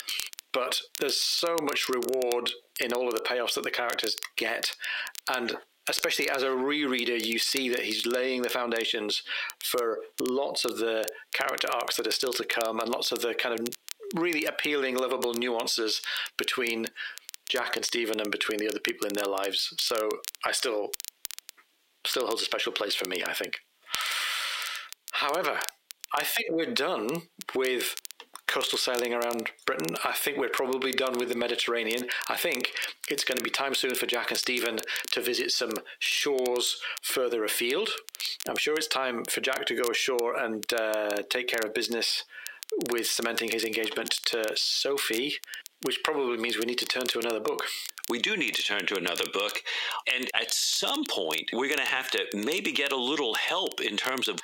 But there's so much reward in all of the payoffs that the characters get. And especially as a rereader, you see that he's laying the foundations for lots of the character arcs that are still to come and lots of the kind of really appealing, lovable nuances between Jack and Steven and between the other people in their lives. So I still, still holds a special place for me. I think. However, I think we're done with coastal sailing around Britain. I think we're probably done with the Mediterranean. I think it's going to be time soon for Jack and Stephen to visit some shores further afield. I'm sure it's time for Jack to go ashore and uh, take care of business with cementing his engagement to Sophie, which probably means we need to turn to another book. We do need to turn to another book. And at some point, we're going to have to maybe get a little help in terms of,